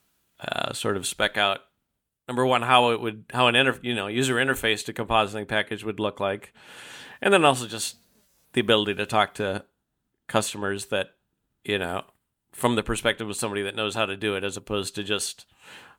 uh, sort of spec out Number one, how it would how an inter, you know user interface to compositing package would look like, and then also just the ability to talk to customers that you know from the perspective of somebody that knows how to do it, as opposed to just